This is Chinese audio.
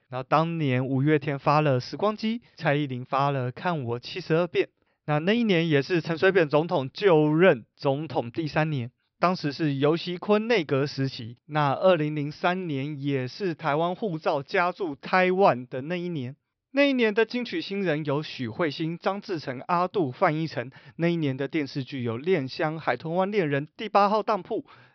。然后当年五月天发了《时光机》，蔡依林发了《看我七十二变》。那那一年也是陈水扁总统就任总统第三年。当时是尤熙坤内阁时期，那二零零三年也是台湾护照加注台湾的那一年。那一年的金曲新人有许慧欣、张智成、阿杜、范逸臣。那一年的电视剧有《恋香》《海豚湾恋人》《第八号当铺》